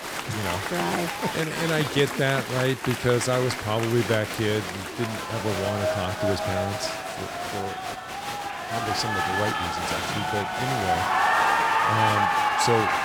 you know drive and and I get that right because I was probably that kid that didn't ever want to talk to his parents for for probably some of the right reasons actually but anyway um so